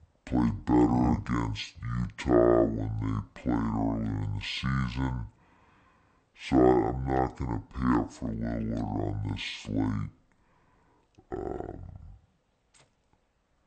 played better yeah. against Utah when they played earlier in the season. So I'm not going to pay up for Lillard on this slate. Um,